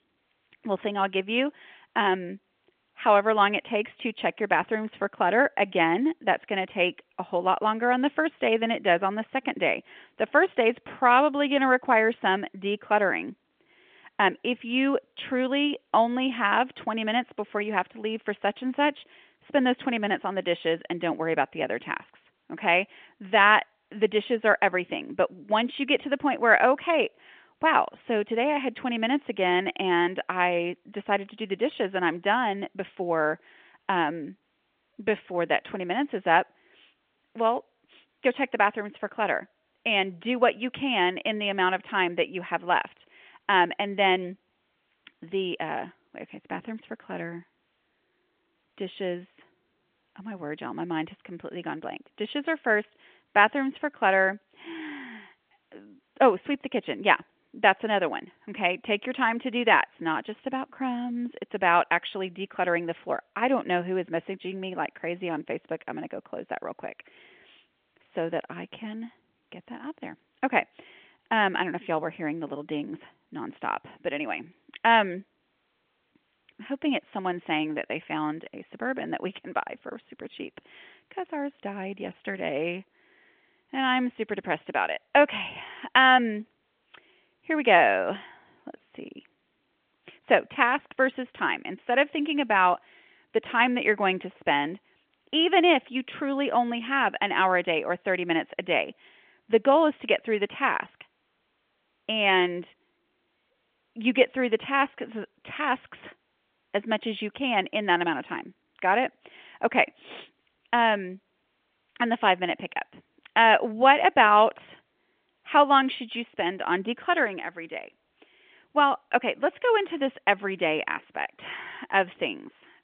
little thing I'll give you. Um, however, long it takes to check your bathrooms for clutter. Again, that's going to take a whole lot longer on the first day than it does on the second day. The first day is probably going to require some decluttering. Um, if you truly only have 20 minutes before you have to leave for such and such spend those 20 minutes on the dishes and don't worry about the other tasks okay that the dishes are everything but once you get to the point where okay wow so today i had 20 minutes again and i decided to do the dishes and i'm done before um, before that 20 minutes is up well go check the bathrooms for clutter and do what you can in the amount of time that you have left um, and then the, uh, wait, okay, it's bathrooms for clutter, dishes. Oh my word, y'all, my mind has completely gone blank. Dishes are first, bathrooms for clutter. Oh, sweep the kitchen. Yeah, that's another one. Okay, take your time to do that. It's not just about crumbs, it's about actually decluttering the floor. I don't know who is messaging me like crazy on Facebook. I'm going to go close that real quick so that I can get that out there. Okay, um, I don't know if y'all were hearing the little dings. Nonstop. But anyway, I'm um, hoping it's someone saying that they found a Suburban that we can buy for super cheap because ours died yesterday and I'm super depressed about it. Okay. Um, here we go. Let's see. So, task versus time. Instead of thinking about the time that you're going to spend, even if you truly only have an hour a day or 30 minutes a day, the goal is to get through the task. And you get through the tasks tasks as much as you can in that amount of time got it okay um and the 5 minute pickup uh what about how long should you spend on decluttering every day well okay let's go into this everyday aspect of things